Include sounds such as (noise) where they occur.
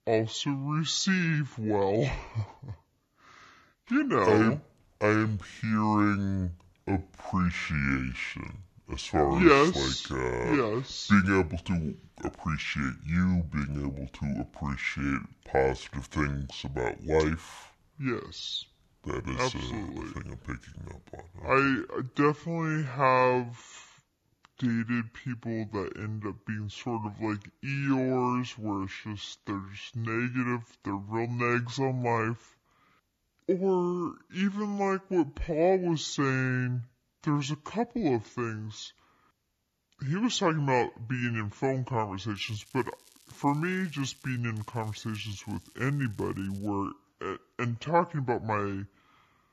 also receive well. (laughs) you know, I, I am hearing appreciation as far as yes, like uh, yes, being able to appreciate you, being able to appreciate positive things about life. Yes, that is a, a thing I'm picking up on. Okay. I definitely have. Dated people that end up being sort of like Eeyore's, where it's just they're just negative, they're real negs on life. Or even like what Paul was saying, there's a couple of things he was talking about being in phone conversations, but for me, just being in conversations with anybody, where and talking about my